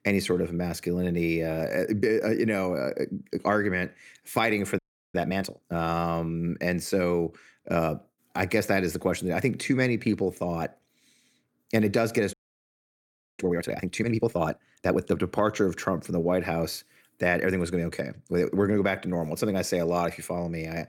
any sort of masculinity, uh, you know, uh, argument fighting for that mantle. Um, and so, uh, I guess that is the question. That I think too many people thought, and it does get us to where we are today. I think too many people thought that with the departure of Trump from the White House. That everything was going to be okay. We're going to go back to normal. It's something I say a lot. If you follow me, I